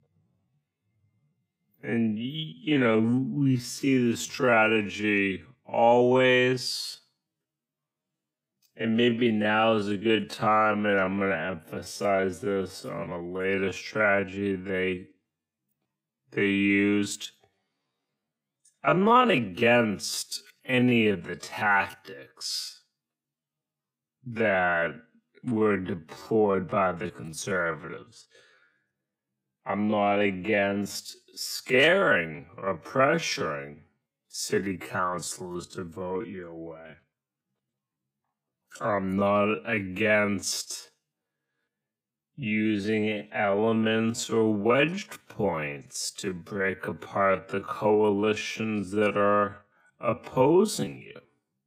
And, you know, we see the strategy always. And maybe now is a good time. And I'm going to emphasize this on a later strategy they they used. I'm not against any of the tactics that were deployed by the conservatives, I'm not against scaring or pressuring city councilors to vote your way. I'm not against using elements or wedged points to break apart the coalitions that are opposing you.